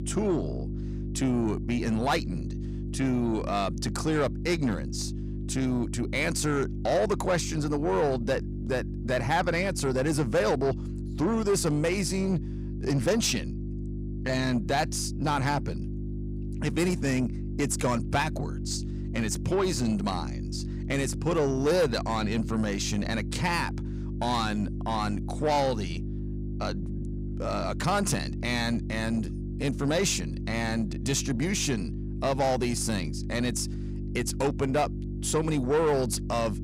tool to be enlightened, to, uh, to clear up ignorance, to, to answer all the questions in the world that, that, that have an answer that is available through this amazing invention. And that's not happened if anything it's gone backwards and it's poisoned minds and it's put a lid on information and a cap on on quality uh, uh, content and and information and distribution of all these things and it's it's opened up so many worlds of